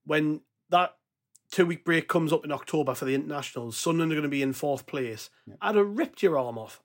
when that Two week break comes up in October for the internationals. Sunderland are going to be in fourth place. I'd have ripped your arm off,